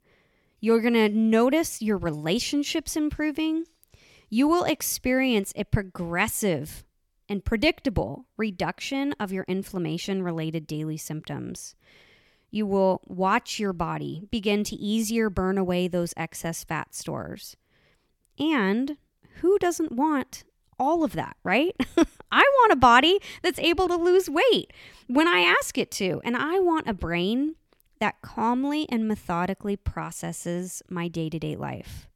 You're going to notice your relationships improving. You will experience a progressive and predictable reduction of your inflammation related daily symptoms. You will watch your body begin to easier burn away those excess fat stores. And who doesn't want all of that, right? I want a body that's able to lose weight when I ask it to. And I want a brain that calmly and methodically processes my day to day life.